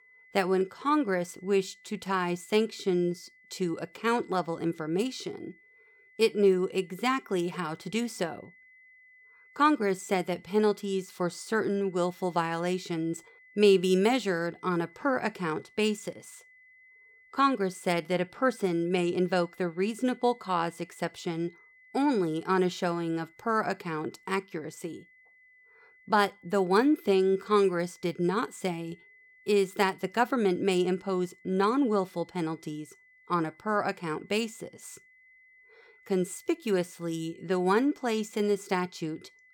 that when Congress wished to tie sanctions to account level information, it knew exactly how to do so. Congress said that penalties for certain willful violations may be measured on a per account basis. Congress said that a person may invoke the reasonable cause exception only on a showing of per account accuracy. But the one thing Congress did not say is that the government may impose non willful penalties on a per account basis. Conspicuously, the one place in the statute